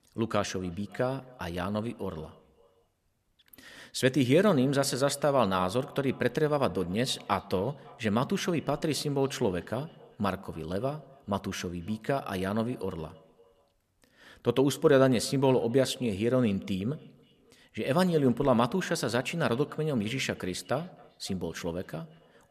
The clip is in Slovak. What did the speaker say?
Lukášovi býka a Jánovi orla. Svetý Hieronym zase zastával názor, ktorý pretrváva dodnes a to, že Matúšovi patrí symbol človeka, Markovi leva, Matúšovi býka a Janovi orla. Toto usporiadanie symbolov objasňuje Hieronym tým, že Evangelium podľa Matúša sa začína rodokmeňom Ježíša Krista, symbol človeka,